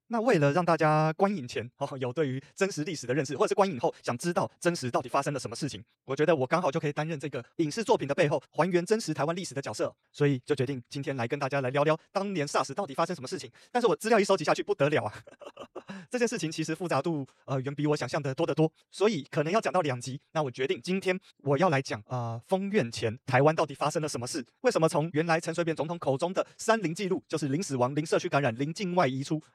那为了让大家观影前哦有对于真实历史的认识，或者是观影后想知道真实到底发生了什么事情。我觉得我刚好就可以担任这个影视作品的背后还原真实台湾历史的角色、哦，所以就决定今天来跟大家来聊聊当年 SARS 到底发生什么事情。但是我资料一收集下去不得了啊 ，这件事情其实复杂度呃远比我想象的多得多，所以可能要讲到两集。那我决定今天。我要来讲啊、呃，封院前台湾到底发生了什么事？为什么从原来陈水扁总统口中的“三零记录”，就是零死亡、零社区感染、零境外移出